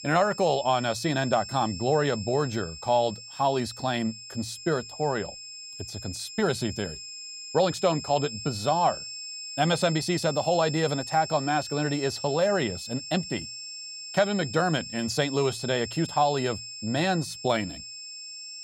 In an article on CNN.com, Gloria Borger called Holly's claim conspiratorial. It's a conspiracy theory. Rolling Stone called it bizarre. MSNBC said the whole idea of an attack on masculinity is hilarious and empty. Kevin McDermott in St. Louis today accused Holly of mansplaining.